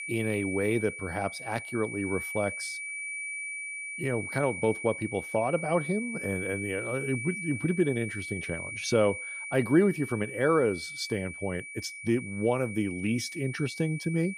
in a way that perhaps accurately reflects you know, kind of both what people thought about him, and and the you know, it would it would have been an interesting challenge. So I agree with you from an era's standpoint. It's the one of the least interesting to me,